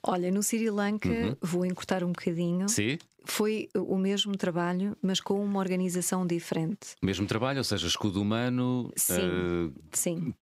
Olha, no Sri Lanka, uhum. vou encurtar um bocadinho. Sim. Sí. Foi o mesmo trabalho, mas com uma organização diferente. Mesmo trabalho, ou seja, escudo humano, Sim. Uh, Sim.